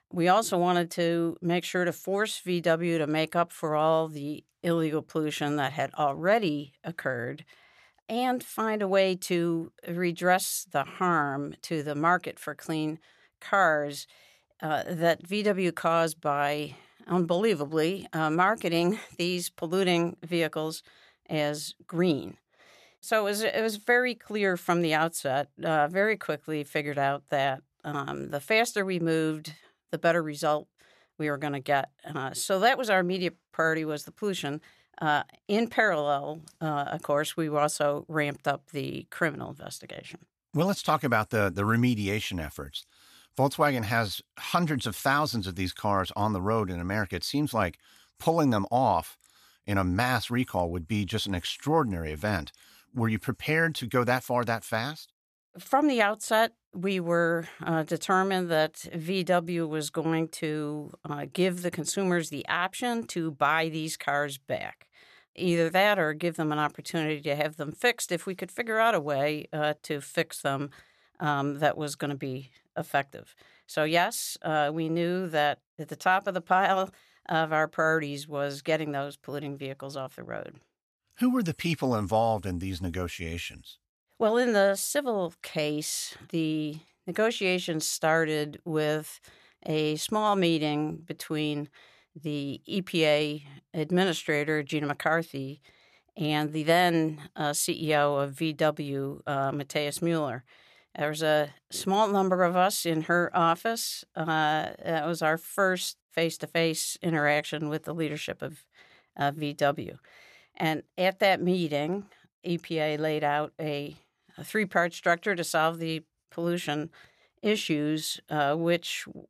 We also wanted to make sure to force VW to make up for all the illegal pollution that had already occurred and find a way to redress the harm to the market for clean cars uh, that VW caused by unbelievably uh, marketing these polluting vehicles as green. So it was it was very clear from the outset, uh, very quickly figured out that um, the faster we moved, the better result we were going to get., uh, so that was our immediate priority was the pollution. Uh, in parallel, uh, of course, we also ramped up the criminal investigation. Well, let's talk about the, the remediation efforts. Volkswagen has hundreds of thousands of these cars on the road in America. It seems like pulling them off in a mass recall would be just an extraordinary event. Were you prepared to go that far that fast? From the outset, we were uh, determined that VW was going to uh, give the consumers the option to buy these cars back. Either that or give them an opportunity to have them fixed if we could figure out a way uh, to fix them um, that was going to be effective. So, yes, uh, we knew that at the top of the pile of our priorities was getting those polluting vehicles off the road. Who were the people involved in these negotiations? Well, in the civil case, the negotiations started with a small meeting between the EPA administrator, Gina McCarthy, and the then uh, CEO of VW, uh, Matthias Mueller. There was a small number of us in her office. Uh, that was our first face to face interaction with the leadership of uh, VW. And at that meeting, EPA laid out a, a three part structure to solve the pollution issues, uh, which